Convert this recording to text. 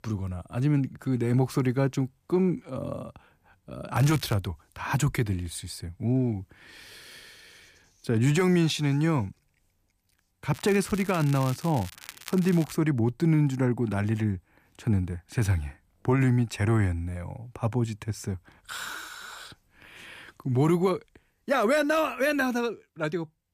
부르거나 아니면 그내 목소리가 조금, 어, 안 좋더라도 다 좋게 들릴 수 있어요. 오. 자, 유정민 씨는요, 갑자기 소리가 안 나와서 현디 목소리 못 듣는 줄 알고 난리를 쳤는데, 세상에. 볼륨이 제로였네요. 바보짓 했어요. 하... 모르고, 야, 왜안 나와? 왜안 나와? 라디오